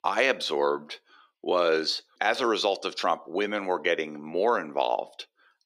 i absorbed was as a result of trump, women were getting more involved.